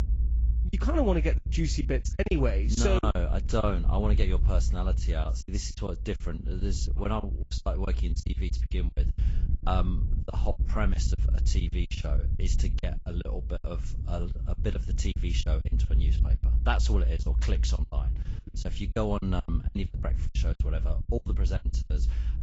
you kind of want to get the juicy bits anyway. No, so- I don't. I want to get your personality out. See, this is what's different. This, when I started working in TV to begin with. Um, the whole premise of a tv show is to get a little bit of a, a bit of the tv show into a newspaper that's all it is or clicks online mm-hmm. so if you go on um, any of the breakfast shows whatever all the presenters